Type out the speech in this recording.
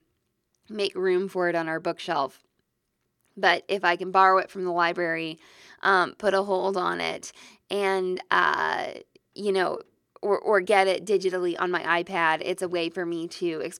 make room for it on our bookshelf, but if I can borrow it from the library, um, put a hold on it, and, uh, you know, or, or get it digitally on my iPad, it's a way for me to